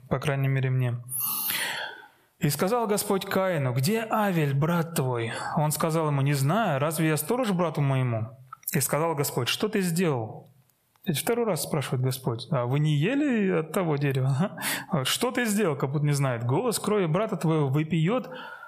по крайней мере мне. И сказал Господь Каину, где Авель, брат твой? Он сказал ему, не знаю, разве я сторож брату моему? И сказал Господь, что ты сделал? второй раз спрашивает Господь, а вы не ели от того дерева? Что ты сделал, как будто не знает голос крови брата твоего выпьет